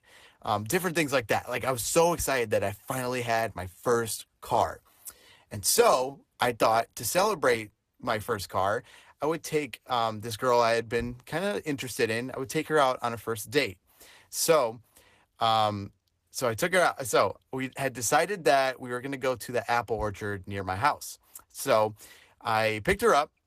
um, different things like that like i was so excited that i finally had my first car and so i thought to celebrate my first car i would take um, this girl i had been kind of interested in i would take her out on a first date so um, so i took her out so we had decided that we were going to go to the apple orchard near my house so i picked her up